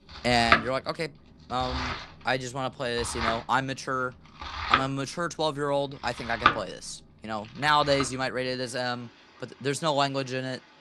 and you're like okay um I just want to play this you know I'm mature I'm a mature 12 year old I think I can play this you know nowadays you might rate it as M but th- there's no language in it.